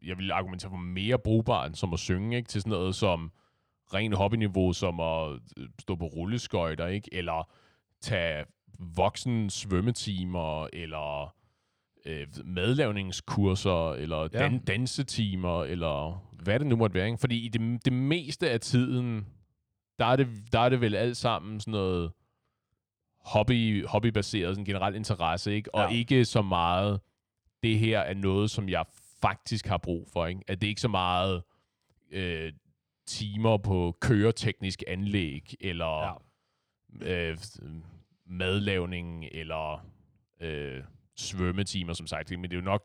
jeg vil argumentere for mere brugbar end som at synge ikke til sådan noget som ren hobbyniveau som at stå på rulleskøjter ikke eller tage voksen svømmetimer eller øh, madlavningskurser eller ja. dan- dansetimer, eller hvad det nu måtte være ikke? Fordi i det, det meste af tiden der er det der er det vel alt sammen sådan noget hobby hobbybaseret en generel interesse ikke og ja. ikke så meget det her er noget som jeg faktisk har brug for, ikke? At det ikke er så meget øh, timer på køreteknisk anlæg, eller ja. øh, madlavning, eller øh, svømmetimer, som sagt. Men det er jo nok,